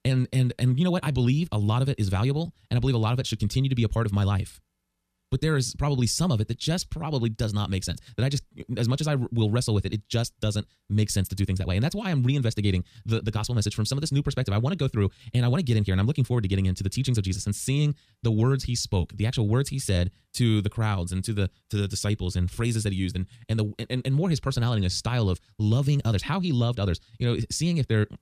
and and and you know what i believe a lot of it is valuable and i believe a lot of it should continue to be a part of my life but there is probably some of it that just probably does not make sense that i just as much as i will wrestle with it it just doesn't makes sense to do things that way. And that's why I'm reinvestigating the, the gospel message from some of this new perspective. I want to go through and I want to get in here. And I'm looking forward to getting into the teachings of Jesus and seeing the words he spoke, the actual words he said to the crowds and to the to the disciples and phrases that he used and and the and and, and more his personality and his style of loving others, how he loved others. You know, seeing if they're